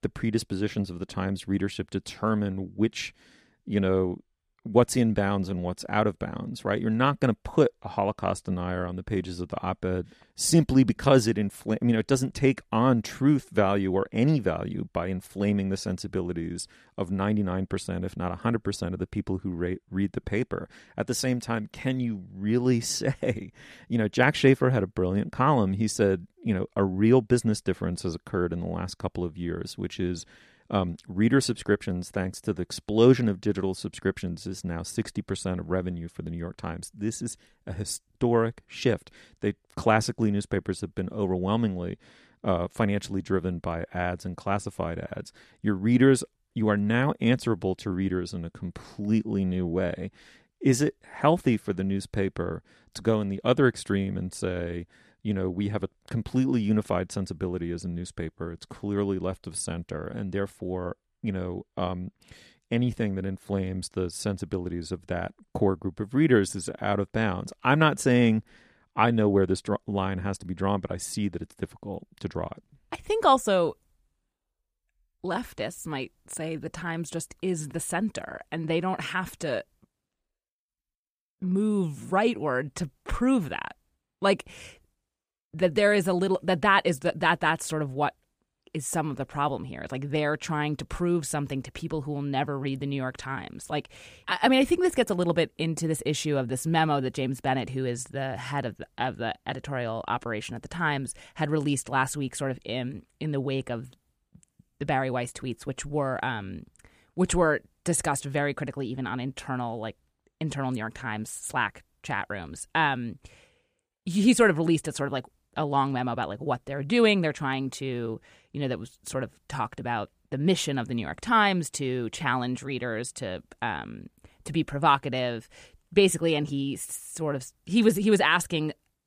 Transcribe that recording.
the predispositions of the times readership determine which you know what's in bounds and what's out of bounds right you're not going to put a holocaust denier on the pages of the op-ed simply because it inflames you know it doesn't take on truth value or any value by inflaming the sensibilities of 99% if not 100% of the people who ra- read the paper at the same time can you really say you know jack Schaefer had a brilliant column he said you know a real business difference has occurred in the last couple of years which is um, reader subscriptions, thanks to the explosion of digital subscriptions, is now sixty percent of revenue for the New York Times. This is a historic shift. They classically newspapers have been overwhelmingly uh, financially driven by ads and classified ads. Your readers, you are now answerable to readers in a completely new way. Is it healthy for the newspaper to go in the other extreme and say? You know, we have a completely unified sensibility as a newspaper. It's clearly left of center. And therefore, you know, um, anything that inflames the sensibilities of that core group of readers is out of bounds. I'm not saying I know where this draw- line has to be drawn, but I see that it's difficult to draw it. I think also leftists might say the Times just is the center and they don't have to move rightward to prove that. Like, that there is a little that that is the, that that's sort of what is some of the problem here it's like they're trying to prove something to people who will never read the New york times like I, I mean I think this gets a little bit into this issue of this memo that James Bennett, who is the head of the, of the editorial operation at the times, had released last week sort of in in the wake of the Barry Weiss tweets, which were um, which were discussed very critically even on internal like internal New York Times slack chat rooms um, he, he sort of released it sort of like a long memo about like what they're doing. They're trying to, you know, that was sort of talked about the mission of the New York Times to challenge readers to, um, to be provocative, basically. And he sort of he was he was asking